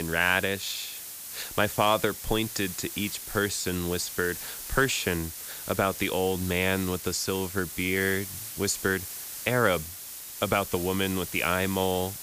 radish. My father pointed to each person, whispered, Persian, about the old man with the silver beard, whispered, Arab, about the woman with the eye mole,